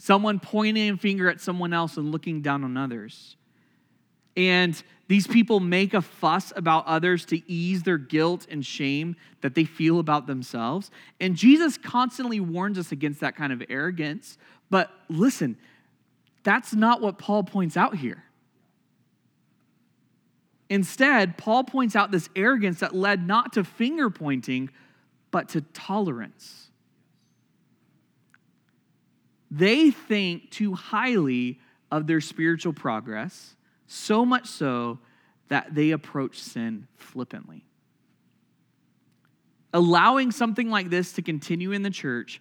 someone pointing a finger at someone else and looking down on others and these people make a fuss about others to ease their guilt and shame that they feel about themselves. And Jesus constantly warns us against that kind of arrogance. But listen, that's not what Paul points out here. Instead, Paul points out this arrogance that led not to finger pointing, but to tolerance. They think too highly of their spiritual progress. So much so that they approach sin flippantly. Allowing something like this to continue in the church